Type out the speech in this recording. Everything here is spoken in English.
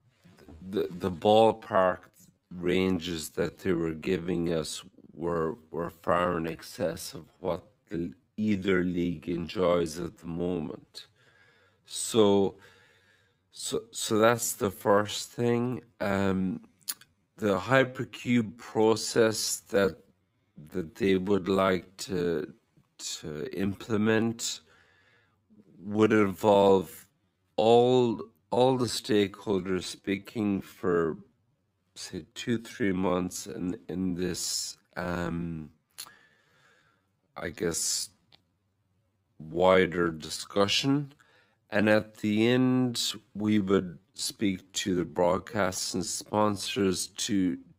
the, the ballpark ranges that they were giving us were, were far in excess of what the, either league enjoys at the moment. So, so, so that's the first thing. Um, the hypercube process that that they would like to to implement would involve. All, all the stakeholders speaking for, say, two, three months in, in this, um, I guess, wider discussion. And at the end, we would speak to the broadcasters and sponsors to,